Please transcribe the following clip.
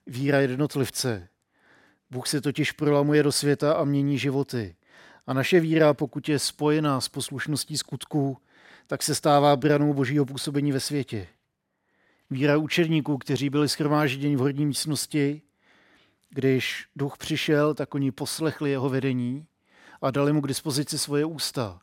víra jednotlivce. Bůh se totiž prolamuje do světa a mění životy. A naše víra, pokud je spojená s poslušností skutků, tak se stává branou božího působení ve světě. Víra učeníků, kteří byli schromážděni v hodní místnosti, když duch přišel, tak oni poslechli jeho vedení a dali mu k dispozici svoje ústa.